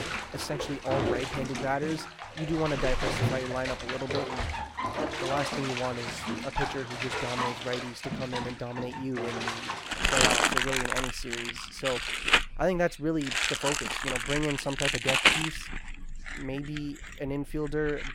essentially all right-handed batters you do want to diversify your lineup a little bit and the last thing you want is a pitcher who just dominates righties to come in and dominate you in the playoffs or really in any series so i think that's really the focus you know bring in some type of depth piece maybe an infielder